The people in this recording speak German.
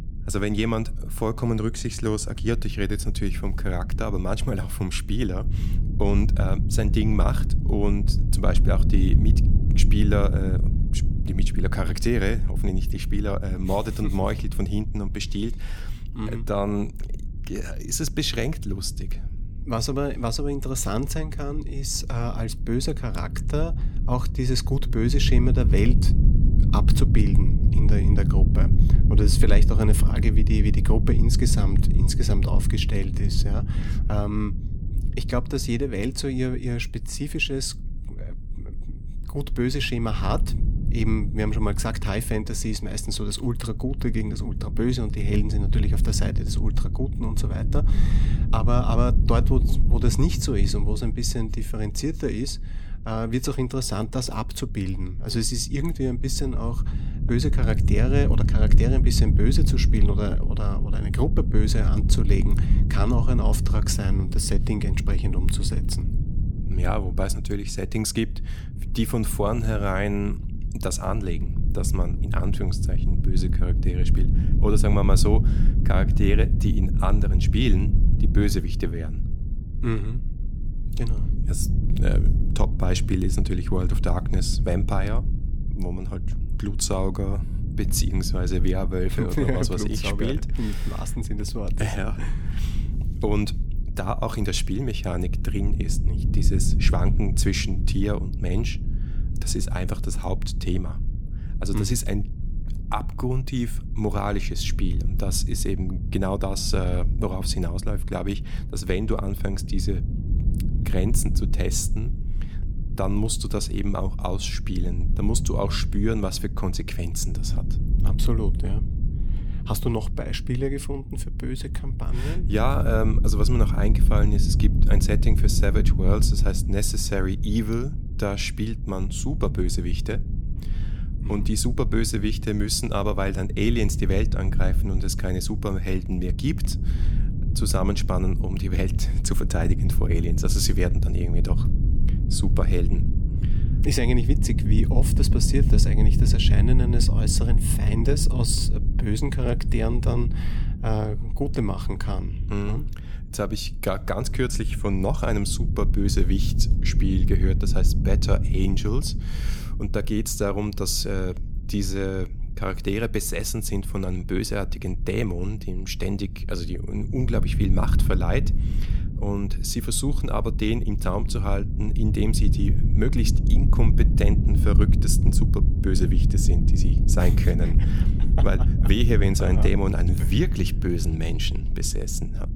Also wenn jemand vollkommen rücksichtslos agiert, ich rede jetzt natürlich vom Charakter, aber manchmal auch vom Spieler und äh, sein Ding macht und zum Beispiel auch die Mitspieler äh, die Mitspielercharaktere, hoffentlich nicht die Spieler äh, mordet und meuchelt von hinten und bestiehlt, mhm. dann ist es beschränkt lustig. Was aber was aber interessant sein kann, ist äh, als böser Charakter auch dieses Gut-Böse-Schema der Welt abzubilden in der in der Gruppe. Oder das ist vielleicht auch eine Frage, wie die wie die Gruppe insgesamt insgesamt aufgestellt ist. Ja? Ähm, ich glaube, dass jede Welt so ihr ihr spezifisches Gut-Böse-Schema hat. Eben, wir haben schon mal gesagt, High Fantasy ist meistens so das Ultra Gute gegen das Ultra Böse und die Helden sind natürlich auf der Seite des Ultra Guten und so weiter. Aber, aber dort, wo, wo, das nicht so ist und wo es ein bisschen differenzierter ist, äh, wird es auch interessant, das abzubilden. Also es ist irgendwie ein bisschen auch böse Charaktere oder Charaktere ein bisschen böse zu spielen oder, oder, oder eine Gruppe böse anzulegen, kann auch ein Auftrag sein, und um das Setting entsprechend umzusetzen. Ja, wobei es natürlich Settings gibt, die von vornherein das Anlegen, dass man in Anführungszeichen böse Charaktere spielt. Oder sagen wir mal so, Charaktere, die in anderen Spielen die Bösewichte wären. Mhm. Genau. Das äh, Top-Beispiel ist natürlich World of Darkness, Vampire, wo man halt Blutsauger bzw. Werwölfe oder was weiß ich spielt. Im wahrsten Sinne des Wortes. Äh, und da auch in der Spielmechanik drin ist, nicht, dieses Schwanken zwischen Tier und Mensch. Das ist einfach das Hauptthema. Also, das mhm. ist ein abgrundtief moralisches Spiel. Und das ist eben genau das, worauf es hinausläuft, glaube ich, dass wenn du anfängst, diese Grenzen zu testen, dann musst du das eben auch ausspielen. Da musst du auch spüren, was für Konsequenzen das hat. Absolut, ja. Hast du noch Beispiele gefunden für böse Kampagnen? Ja, also, was mir noch eingefallen ist, es gibt ein Setting für Savage Worlds, das heißt Necessary Evil. Da spielt man Superbösewichte. Mhm. Und die Superbösewichte müssen aber, weil dann Aliens die Welt angreifen und es keine Superhelden mehr gibt, zusammenspannen, um die Welt zu verteidigen vor Aliens. Also sie werden dann irgendwie doch Superhelden. Ist eigentlich witzig, wie oft das passiert, dass eigentlich das Erscheinen eines äußeren Feindes aus bösen Charakteren dann äh, gute machen kann. Mhm. Jetzt habe ich gar ganz kürzlich von noch einem super Bösewicht-Spiel gehört, das heißt Better Angels. Und da geht es darum, dass äh, diese Charaktere besessen sind von einem bösartigen Dämon, dem ständig, also die unglaublich viel Macht verleiht. Und sie versuchen aber, den im Traum zu halten, indem sie die möglichst inkompetenten, verrücktesten Superbösewichte sind, die sie sein können. weil wehe, wenn so Aha. ein Dämon einen wirklich bösen Menschen besessen